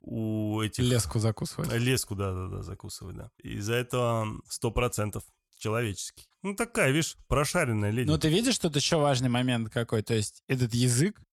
у этих... Леску закусывать. Леску, да, да, да, закусывать, да. И из-за этого сто процентов человеческий. Ну, такая, видишь, прошаренная леди. Но ну, ты видишь, что еще важный момент какой? То есть этот язык,